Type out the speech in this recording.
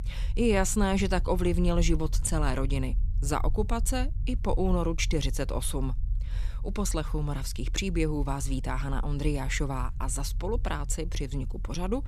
Je jasné, že tak ovlivnil život celé rodiny. Za okupace i po únoru 48. U poslechu moravských příběhů vás vítá Hanna Ondriášová a za spolupráci při vzniku pořadu